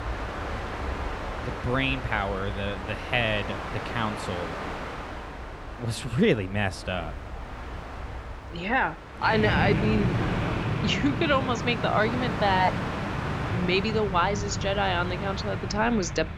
the brain power, the the head, the council was really messed up. Yeah, yeah. I I mean, you could almost make the argument that maybe the wisest Jedi on the council at the time was Dep-